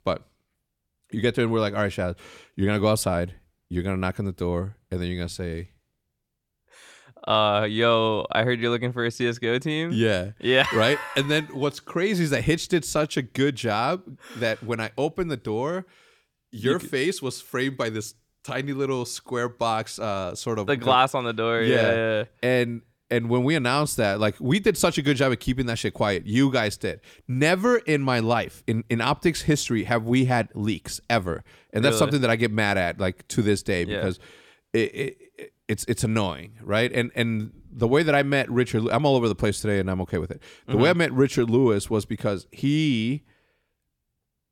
but you get there and we're like all right Shad, you're gonna go outside you're gonna knock on the door and then you're gonna say uh, yo, I heard you're looking for a CSGO team. Yeah. Yeah. right. And then what's crazy is that Hitch did such a good job that when I opened the door, your you c- face was framed by this tiny little square box uh, sort of the co- glass on the door. Yeah. Yeah, yeah. And and when we announced that, like, we did such a good job of keeping that shit quiet. You guys did. Never in my life, in, in Optics history, have we had leaks ever. And that's really? something that I get mad at, like, to this day because yeah. it. it, it it's it's annoying, right? And and the way that I met Richard I'm all over the place today and I'm okay with it. The mm-hmm. way I met Richard Lewis was because he